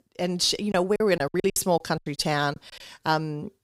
And you know, we were in a really small country town, um,